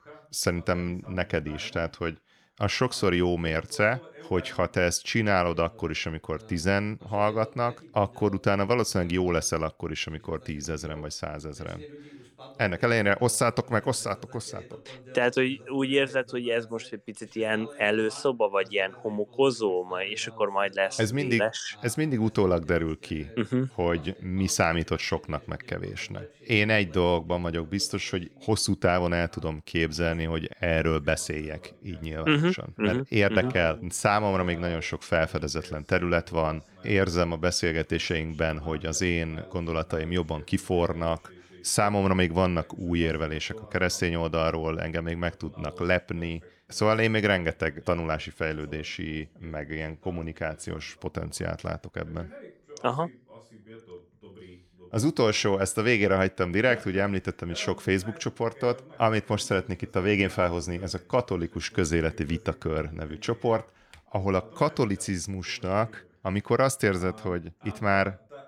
szerintem neked is, tehát, hogy az sokszor jó mérce, hogy ha te ezt csinálod akkor is, amikor tizen hallgatnak, akkor utána valószínűleg jó leszel akkor is, amikor tízezren vagy százezren. Ennek elejénre osszátok meg, osszátok, osszátok. Tehát, hogy úgy érzed, hogy ez most egy picit ilyen előszoba, vagy ilyen homokozó, és akkor majd lesz... Ez, mindig, ez mindig utólag derül ki, uh-huh. hogy mi számított soknak meg kevésnek. Én egy dolgban vagyok biztos, hogy hosszú távon el tudom képzelni, hogy erről beszéljek így nyilvánosan. Uh-huh, uh-huh, Mert érdekel, uh-huh. számomra még nagyon sok felfedezetlen terület van, érzem a beszélgetéseinkben, hogy az én gondolataim jobban kifornak, Számomra még vannak új érvelések a keresztény oldalról, engem még meg tudnak lepni. Szóval én még rengeteg tanulási, fejlődési, meg ilyen kommunikációs potenciált látok ebben. Aha. Az utolsó, ezt a végére hagytam direkt, ugye említettem itt sok Facebook csoportot, amit most szeretnék itt a végén felhozni, ez a Katolikus Közéleti Vitakör nevű csoport, ahol a katolicizmusnak, amikor azt érzed, hogy itt már